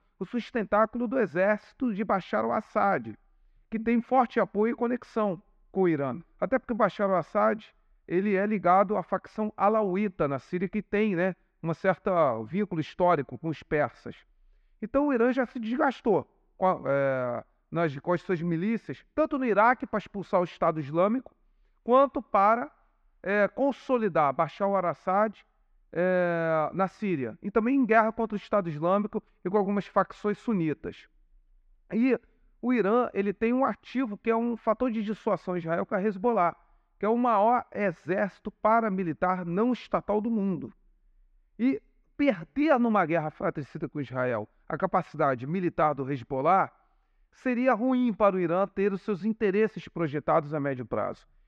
o sustentáculo do exército de Bashar al-Assad, que tem forte apoio e conexão com o Irã. Até porque o Bashar al-Assad ele é ligado à facção alauita na Síria, que tem né, uma certa vínculo histórico com os persas. Então, o Irã já se desgastou com, a, é, nas, com as suas milícias, tanto no Iraque, para expulsar o Estado Islâmico, quanto para é, consolidar Bashar al-Assad. É, na Síria e também em guerra contra o Estado Islâmico e com algumas facções sunitas. E o Irã ele tem um ativo que é um fator de dissuasão Israel com a Hezbollah, que é o maior exército paramilitar não estatal do mundo. E perder numa guerra fratricida com Israel a capacidade militar do Hezbollah seria ruim para o Irã ter os seus interesses projetados a médio prazo.